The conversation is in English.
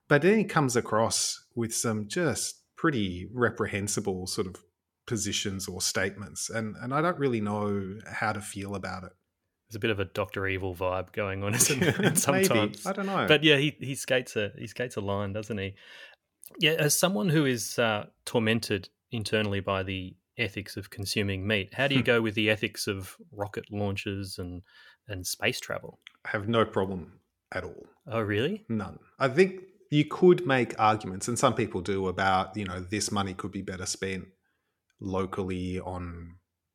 But then he comes across with some just pretty reprehensible sort of positions or statements, and and I don't really know how to feel about it. There's a bit of a Doctor Evil vibe going on isn't sometimes. Maybe. I don't know. But yeah, he, he skates a he skates a line, doesn't he? yeah, as someone who is uh, tormented internally by the ethics of consuming meat, how do you go with the ethics of rocket launches and and space travel? i have no problem at all. oh, really? none. i think you could make arguments, and some people do, about, you know, this money could be better spent locally on